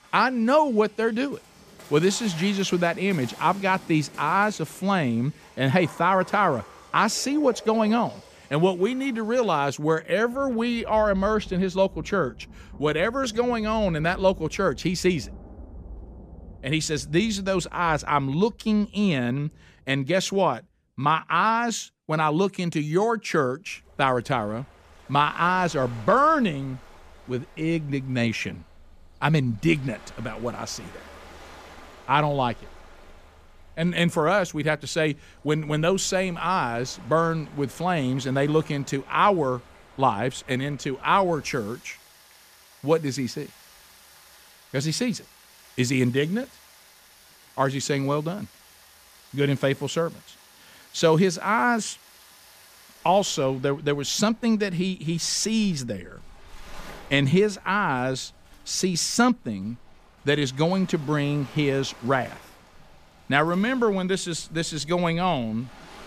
I know what they're doing. Well, this is Jesus with that image. I've got these eyes of flame, and hey Thrattyra, I see what's going on, and what we need to realize, wherever we are immersed in his local church, whatever's going on in that local church, he sees it. And he says, these are those eyes I'm looking in, and guess what? My eyes, when I look into your church, Thyatira, my eyes are burning with indignation. I'm indignant about what I see there. I don't like it. And, and for us we'd have to say when, when those same eyes burn with flames and they look into our lives and into our church, what does he see? Because he sees it. Is he indignant? Or is he saying well done? Good and faithful servants. So his eyes also there, there was something that he he sees there and his eyes see something that is going to bring his wrath. Now, remember when this is, this is going on.